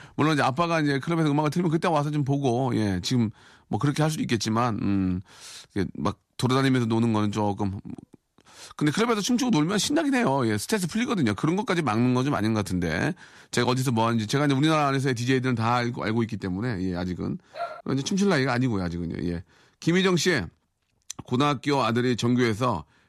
물론 이제 아빠가 이제 클럽에서 음악을 틀리면 그때 와서 좀 보고, 예, 지금, 뭐, 그렇게 할수 있겠지만, 음, 막, 돌아다니면서 노는 거는 조금, 근데 그래에서 춤추고 놀면 신나긴 해요. 예, 스트레스 풀리거든요. 그런 것까지 막는 건좀 아닌 것 같은데. 제가 어디서 뭐 하는지, 제가 이제 우리나라 안에서의 DJ들은 다 알고, 알고 있기 때문에, 예, 아직은. 그 이제 춤출 나이가 아니고요, 아직은요. 예. 김희정 씨, 고등학교 아들이 전교에서